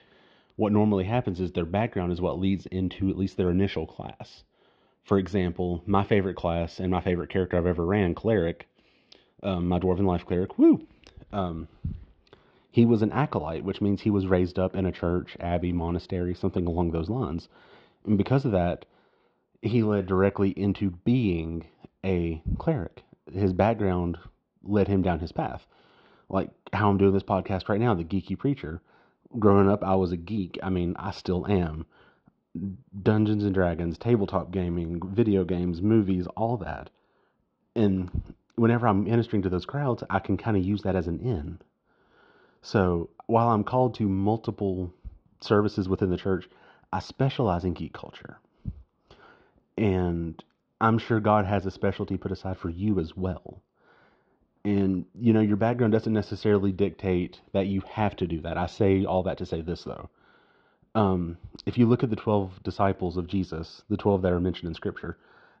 What normally happens is their background is what leads into at least their initial class. For example, my favorite class and my favorite character I've ever ran, cleric um, my Dwarven Life Cleric, woo. Um, he was an acolyte, which means he was raised up in a church, abbey, monastery, something along those lines. And because of that, he led directly into being a cleric. His background led him down his path. Like how I'm doing this podcast right now, The Geeky Preacher. Growing up, I was a geek. I mean, I still am. Dungeons and Dragons, tabletop gaming, video games, movies, all that. And. Whenever I'm ministering to those crowds, I can kind of use that as an in. So while I'm called to multiple services within the church, I specialize in geek culture. And I'm sure God has a specialty put aside for you as well. And, you know, your background doesn't necessarily dictate that you have to do that. I say all that to say this, though. Um, if you look at the 12 disciples of Jesus, the 12 that are mentioned in scripture,